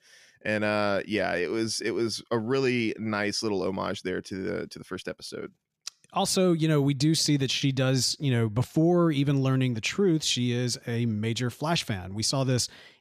and uh yeah it was it was a really nice little homage there to the to the first episode also, you know, we do see that she does, you know, before even learning the truth, she is a major Flash fan. We saw this